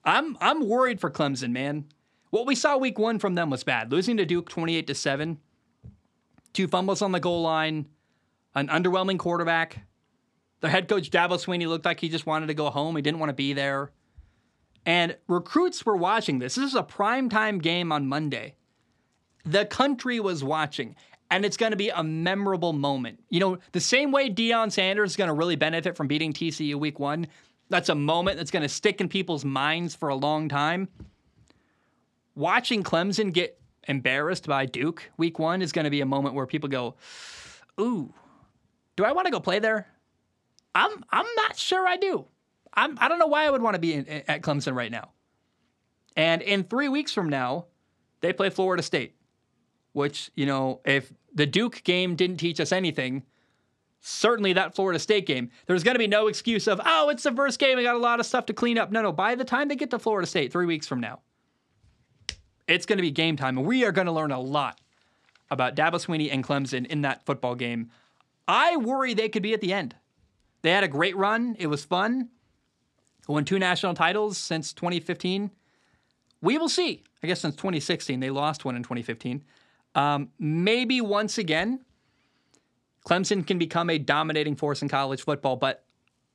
i'm I'm worried for clemson man what we saw week one from them was bad losing to duke 28 to 7 two fumbles on the goal line an underwhelming quarterback the head coach Davos sweeney looked like he just wanted to go home he didn't want to be there and recruits were watching this this is a primetime game on monday the country was watching and it's going to be a memorable moment. You know, the same way Deion Sanders is going to really benefit from beating TCU week one, that's a moment that's going to stick in people's minds for a long time. Watching Clemson get embarrassed by Duke week one is going to be a moment where people go, Ooh, do I want to go play there? I'm, I'm not sure I do. I'm, I don't know why I would want to be in, at Clemson right now. And in three weeks from now, they play Florida State. Which, you know, if the Duke game didn't teach us anything, certainly that Florida State game, there's going to be no excuse of, oh, it's the first game. We got a lot of stuff to clean up. No, no, by the time they get to Florida State, three weeks from now, it's going to be game time. And we are going to learn a lot about Davos, Sweeney, and Clemson in that football game. I worry they could be at the end. They had a great run, it was fun. Won two national titles since 2015. We will see. I guess since 2016, they lost one in 2015. Um, maybe once again, Clemson can become a dominating force in college football, but